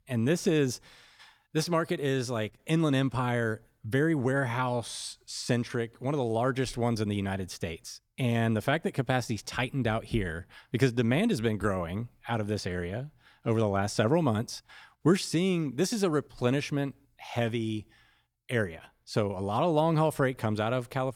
and this is this market is like Inland Empire, very warehouse centric, one of the largest ones in the United States. And the fact that capacity's tightened out here because demand has been growing out of this area over the last several months, we're seeing this is a replenishment heavy area. So, a lot of long haul freight comes out of